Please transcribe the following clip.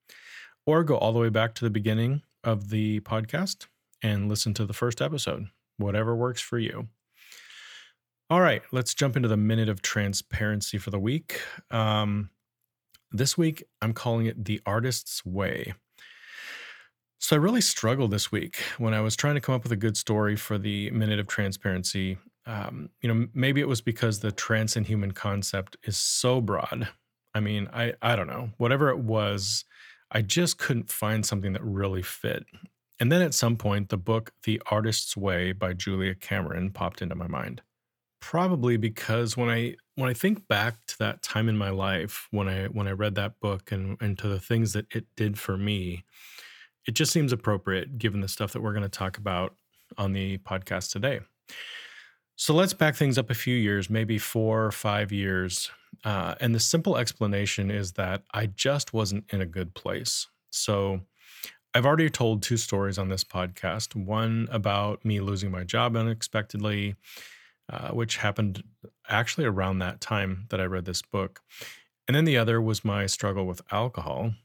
Or go all the way back to the beginning of the podcast and listen to the first episode, whatever works for you. All right, let's jump into the minute of transparency for the week. Um, this week, I'm calling it The Artist's Way. So, I really struggled this week when I was trying to come up with a good story for the minute of transparency. Um, you know, maybe it was because the trans and human concept is so broad. I mean, I I don't know. Whatever it was, I just couldn't find something that really fit. And then at some point, the book, The Artist's Way by Julia Cameron, popped into my mind probably because when i when i think back to that time in my life when i when i read that book and and to the things that it did for me it just seems appropriate given the stuff that we're going to talk about on the podcast today so let's back things up a few years maybe four or five years uh, and the simple explanation is that i just wasn't in a good place so i've already told two stories on this podcast one about me losing my job unexpectedly uh, which happened actually around that time that I read this book. And then the other was my struggle with alcohol,